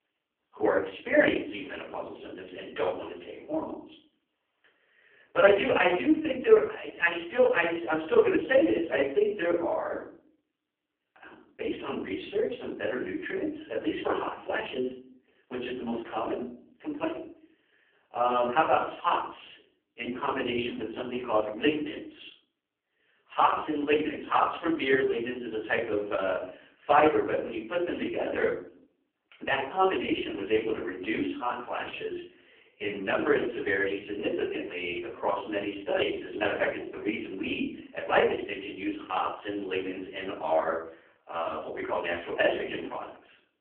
who are experiencing menopausal symptoms and don't want to take hormones. But I do I do think there I, I still I, I'm still going to say this. I think there are, based on research, some better nutrients, at least for hot flashes, which is the most common complaint. Um, how about hops in combination with something called lignans? Hops and lignans. Hops from beer, lignans is a type of uh, fiber. But when you put them together, that combination was able to reduce hot flashes. In number and severity, significantly across many studies. As a matter of fact, it's the reason we at Life Extension use hops and lignans in our um, what we call natural estrogen products.